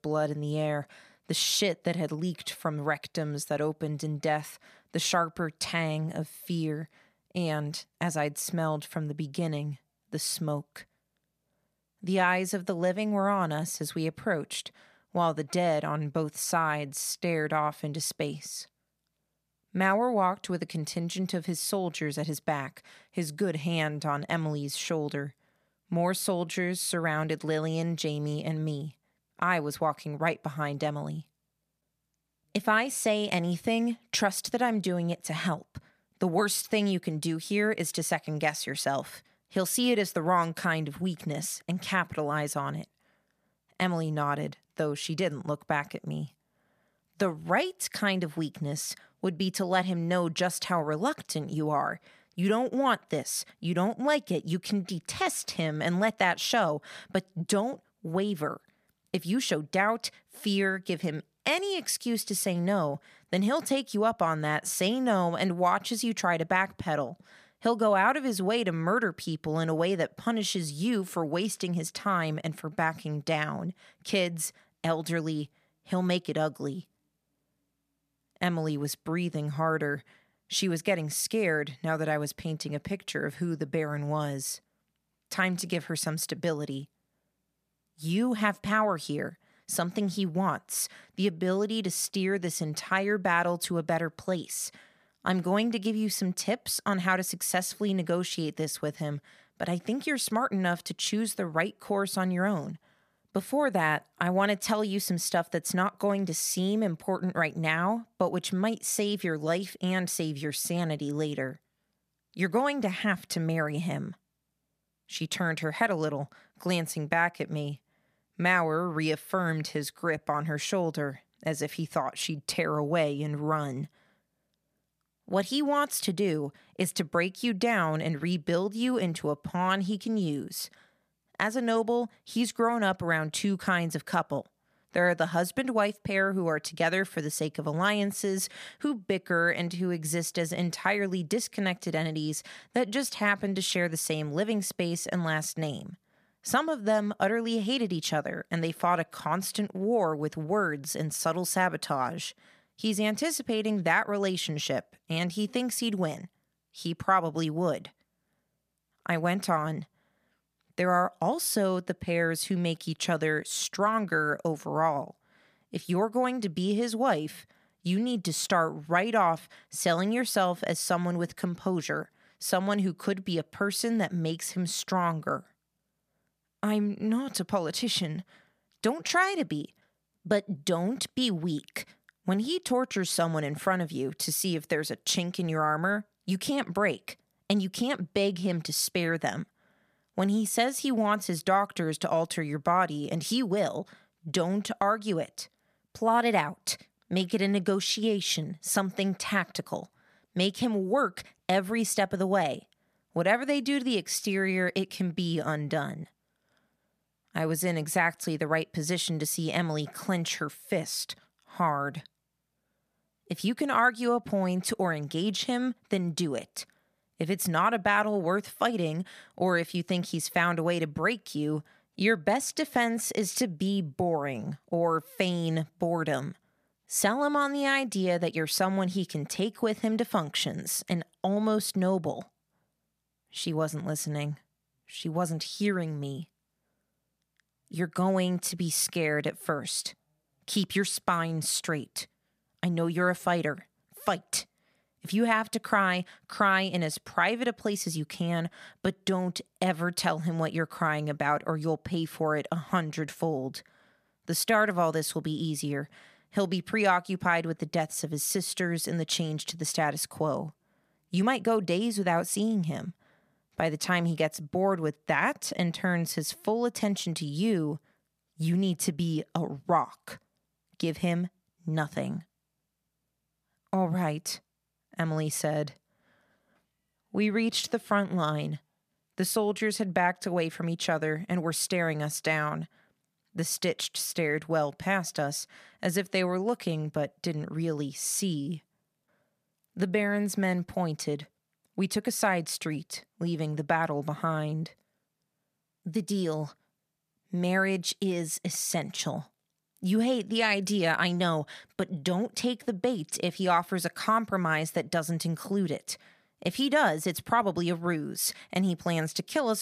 blood in the air. The shit that had leaked from rectums that opened in death, the sharper tang of fear, and, as I'd smelled from the beginning, the smoke. The eyes of the living were on us as we approached, while the dead on both sides stared off into space. Maurer walked with a contingent of his soldiers at his back, his good hand on Emily's shoulder. More soldiers surrounded Lillian, Jamie, and me. I was walking right behind Emily. If I say anything, trust that I'm doing it to help. The worst thing you can do here is to second guess yourself. He'll see it as the wrong kind of weakness and capitalize on it. Emily nodded, though she didn't look back at me. The right kind of weakness would be to let him know just how reluctant you are. You don't want this. You don't like it. You can detest him and let that show, but don't waver. If you show doubt, fear, give him any excuse to say no, then he'll take you up on that, say no, and watch as you try to backpedal. He'll go out of his way to murder people in a way that punishes you for wasting his time and for backing down. Kids, elderly, he'll make it ugly. Emily was breathing harder. She was getting scared now that I was painting a picture of who the Baron was. Time to give her some stability. You have power here, something he wants, the ability to steer this entire battle to a better place. I'm going to give you some tips on how to successfully negotiate this with him, but I think you're smart enough to choose the right course on your own. Before that, I want to tell you some stuff that's not going to seem important right now, but which might save your life and save your sanity later. You're going to have to marry him. She turned her head a little, glancing back at me. Mauer reaffirmed his grip on her shoulder as if he thought she'd tear away and run. What he wants to do is to break you down and rebuild you into a pawn he can use. As a noble, he's grown up around two kinds of couple. There are the husband-wife pair who are together for the sake of alliances, who bicker and who exist as entirely disconnected entities that just happen to share the same living space and last name. Some of them utterly hated each other, and they fought a constant war with words and subtle sabotage. He's anticipating that relationship, and he thinks he'd win. He probably would. I went on. There are also the pairs who make each other stronger overall. If you're going to be his wife, you need to start right off selling yourself as someone with composure, someone who could be a person that makes him stronger. I'm not a politician. Don't try to be, but don't be weak. When he tortures someone in front of you to see if there's a chink in your armor, you can't break, and you can't beg him to spare them. When he says he wants his doctors to alter your body, and he will, don't argue it. Plot it out. Make it a negotiation, something tactical. Make him work every step of the way. Whatever they do to the exterior, it can be undone. I was in exactly the right position to see Emily clench her fist hard. If you can argue a point or engage him, then do it. If it's not a battle worth fighting, or if you think he's found a way to break you, your best defense is to be boring or feign boredom. Sell him on the idea that you're someone he can take with him to functions and almost noble. She wasn't listening, she wasn't hearing me. You're going to be scared at first. Keep your spine straight. I know you're a fighter. Fight. If you have to cry, cry in as private a place as you can, but don't ever tell him what you're crying about or you'll pay for it a hundredfold. The start of all this will be easier. He'll be preoccupied with the deaths of his sisters and the change to the status quo. You might go days without seeing him. By the time he gets bored with that and turns his full attention to you, you need to be a rock. Give him nothing. All right, Emily said. We reached the front line. The soldiers had backed away from each other and were staring us down. The stitched stared well past us, as if they were looking but didn't really see. The Baron's men pointed. We took a side street, leaving the battle behind. The deal marriage is essential. You hate the idea, I know, but don't take the bait if he offers a compromise that doesn't include it. If he does, it's probably a ruse, and he plans to kill